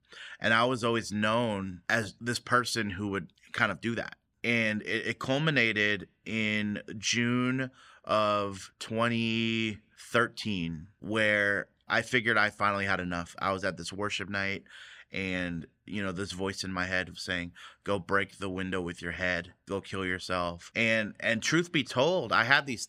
and i was always known as this person who would kind of do that and it, it culminated in june of 2013 where i figured i finally had enough i was at this worship night and you know, this voice in my head of saying, Go break the window with your head, go kill yourself. And and truth be told, I had these